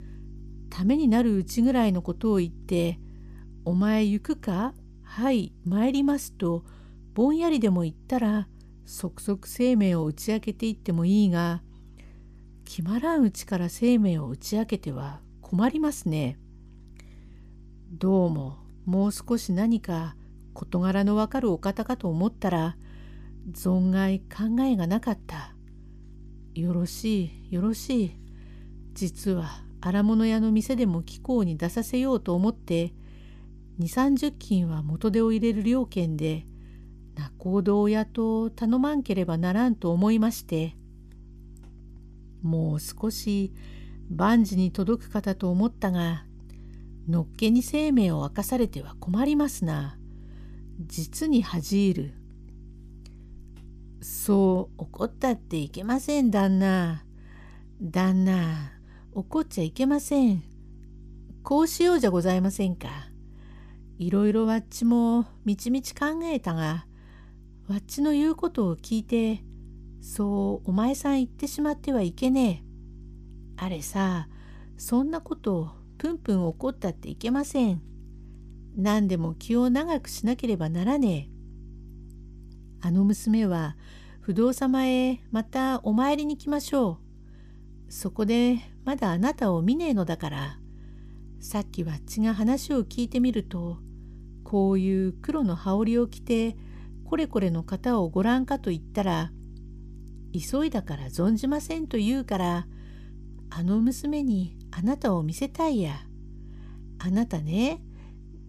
ためになるうちぐらいのことを言ってお前行くかはい参りますとぼんやりでも言ったら即々生命を打ち明けていってもいいが決まらんうちから生命を打ち明けては困りますねどうももう少し何か事柄のわかるお方かと思ったら存外考えがなかった。よろしいよろしい。実は荒物屋の店でも機構に出させようと思って、二三十金は元手を入れる料金で、な行動やと頼まなければならんと思いまして、もう少し万事に届く方と思ったが、のっけに生命を明かされては困りますな。実にはじいる。そう、怒ったっていけません、旦那。旦那、怒っちゃいけません。こうしようじゃございませんか。いろいろわっちも、みちみち考えたが、わっちの言うことを聞いて、そう、お前さん言ってしまってはいけねえ。あれさ、そんなこと、ぷんぷん怒ったっていけません。なんでも気を長くしなければならねえ。あの娘は不動様へまたお参りに来ましょう。そこでまだあなたを見ねえのだからさっきわっちが話を聞いてみるとこういう黒の羽織を着てこれこれの方をご覧かと言ったら急いだから存じませんと言うからあの娘にあなたを見せたいや。あなたね